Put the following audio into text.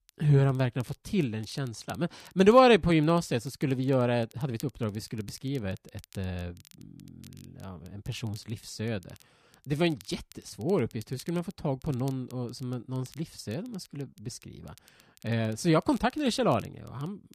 hur han verkligen har fått till en känsla. Men, men då var det på gymnasiet, så skulle vi göra, hade vi ett uppdrag, vi skulle beskriva ett, ett, äh, en persons livsöde. Det var en jättesvår uppgift. Hur skulle man få tag på nåns beskriva eh, Så jag kontaktade Kjell Arlinge och han,